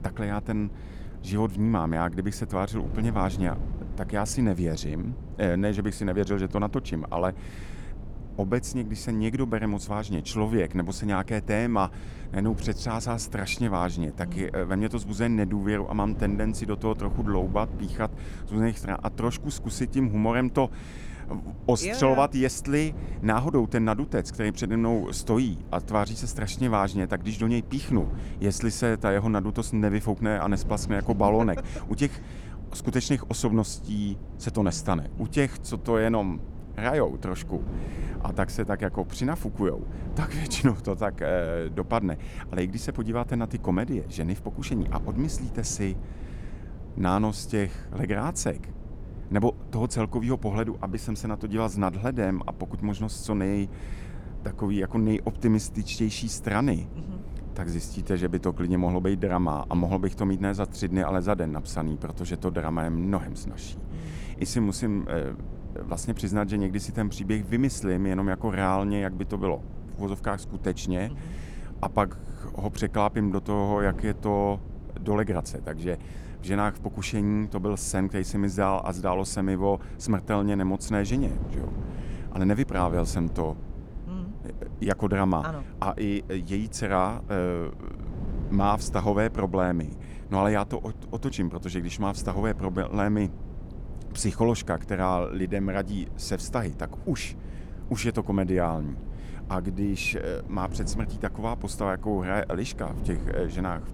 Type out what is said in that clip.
takhle já ten život vnímám. Já, kdybych se tvářil úplně vážně... Tak já si nevěřím, e, ne, že bych si nevěřil, že to natočím, ale obecně, když se někdo bere moc vážně, člověk nebo se nějaké téma najednou přetřásá strašně vážně, tak mm. ve mně to zbuze nedůvěru a mám tendenci do toho trochu dloubat, píchat z různých stran a trošku zkusit tím humorem to ostřelovat, yeah. jestli náhodou ten nadutec, který přede mnou stojí a tváří se strašně vážně, tak když do něj píchnu, jestli se ta jeho nadutost nevyfoukne a nesplasne jako balonek. U těch skutečných osobností se to nestane. U těch, co to jenom hrajou trošku a tak se tak jako přinafukujou, tak většinou to tak eh, dopadne. Ale i když se podíváte na ty komedie Ženy v pokušení a odmyslíte si nános těch legrácek, nebo toho celkového pohledu, aby jsem se na to dělal s nadhledem a pokud možnost co nej, takový jako nejoptimističtější strany, mm-hmm. Tak zjistíte, že by to klidně mohlo být drama. A mohl bych to mít ne za tři dny, ale za den napsaný, protože to drama je mnohem snažší. Mm. I si musím e, vlastně přiznat, že někdy si ten příběh vymyslím jenom jako reálně, jak by to bylo v uvozovkách skutečně, mm-hmm. a pak ho překlápím do toho, jak je to dolegrace. Takže v ženách v pokušení to byl sen, který se mi zdál a zdálo se mi o smrtelně nemocné ženě. Že jo? Ale nevyprávěl jsem to. Hmm. jako drama. Ano. A i její dcera e, má vztahové problémy. No ale já to otočím, protože když má vztahové problémy psycholožka, která lidem radí se vztahy, tak už už je to komediální. A když e, má před smrtí taková postava, jako hraje Eliška v těch e, ženách v